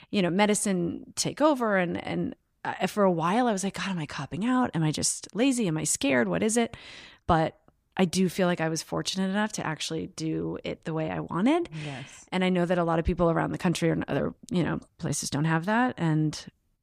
you know medicine take over and and for a while i was like god am i copping out am i just lazy am i scared what is it but i do feel like i was fortunate enough to actually do it the way i wanted yes and i know that a lot of people around the country and other you know places don't have that and